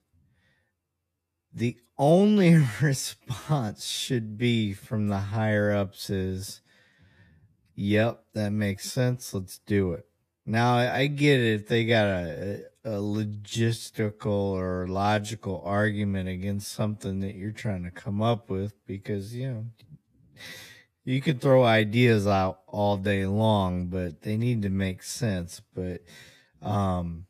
the only response should be from the higher ups is, yep, that makes sense. Let's do it now i get it if they got a, a logistical or logical argument against something that you're trying to come up with because you know you can throw ideas out all day long but they need to make sense but um,